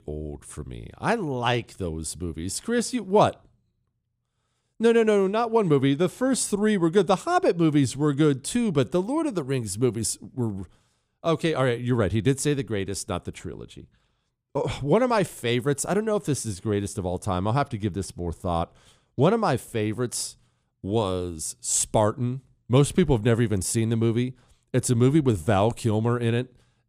old for me. I like those movies. Chris, you what? No, no, no, not one movie. The first three were good. The Hobbit movies were good too, but the Lord of the Rings movies were. Okay, all right, you're right. He did say the greatest, not the trilogy. Oh, one of my favorites, I don't know if this is greatest of all time. I'll have to give this more thought. One of my favorites was Spartan. Most people have never even seen the movie, it's a movie with Val Kilmer in it.